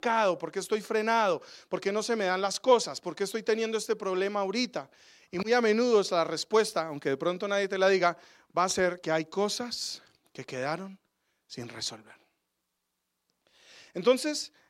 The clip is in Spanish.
¿Por qué estoy frenado? ¿Por qué no se me dan las cosas? ¿Por qué estoy teniendo este problema ahorita? Y muy a menudo es la respuesta, aunque de pronto nadie te la diga, va a ser que hay cosas que quedaron sin resolver. Entonces,